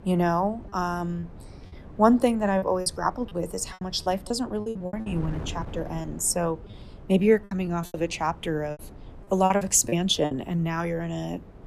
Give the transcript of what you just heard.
you know um one thing that I've always grappled with is how much life doesn't really warn you when a chapter ends. So maybe you're coming off of a chapter of a lot of expansion and now you're in a